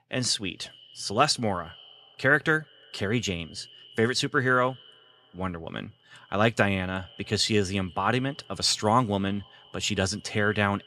and sweet. Celeste Mora, character Carrie James, favorite superhero. Wonder Woman. I like Diana because she is the embodiment of a strong woman, but she doesn't tear down